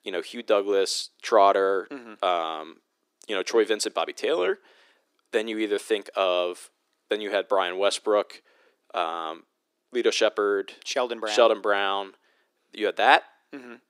you know Hugh Douglas Trotter, mm-hmm. um, you know Troy Vincent Bobby Taylor, then you either think of then you had Brian Westbrook, um, Lido Shepard, Sheldon Brown, Sheldon Brown, you had that mm-hmm.